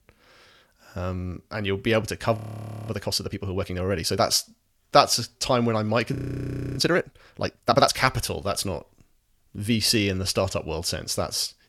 um, and you'll be able to cover the costs of the people who are working there already. So that's that's a time when I might consider it, like that. But that's capital. That's not VC in the startup world sense. That's